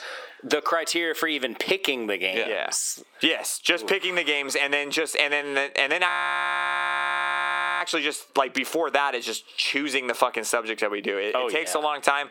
the criteria for even picking the game yes yeah. yeah. Yes, just picking the games, and then just and then and then actually just like before that is just choosing the fucking subject that we do. It it takes a long time,